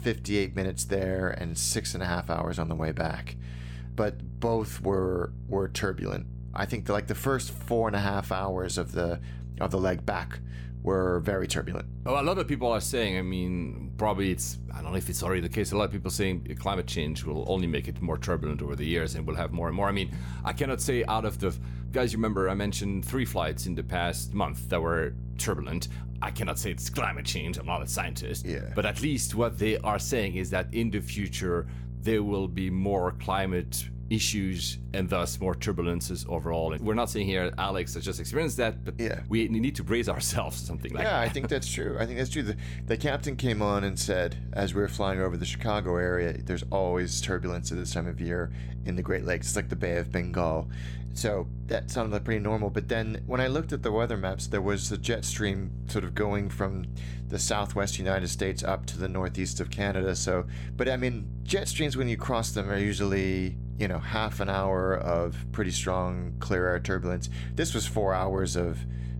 58 minutes there and six and a half hours on the way back but both were were turbulent i think the, like the first four and a half hours of the of the leg back were very turbulent oh, a lot of people are saying i mean probably it's i don't know if it's already the case a lot of people saying climate change will only make it more turbulent over the years and we'll have more and more i mean i cannot say out of the guys you remember i mentioned three flights in the past month that were turbulent i cannot say it's climate change i'm not a scientist yeah. but at least what they are saying is that in the future there will be more climate Issues and thus more turbulences overall. And we're not saying here, Alex has just experienced that, but yeah. we need to brace ourselves or something like yeah, that. Yeah, I think that's true. I think that's true. The, the captain came on and said, as we were flying over the Chicago area, there's always turbulence at this time of year in the Great Lakes. It's like the Bay of Bengal. So that sounded like pretty normal. But then when I looked at the weather maps, there was a jet stream sort of going from the southwest United States up to the northeast of Canada. So, but I mean, jet streams when you cross them are usually. You know, half an hour of pretty strong clear air turbulence. This was four hours of,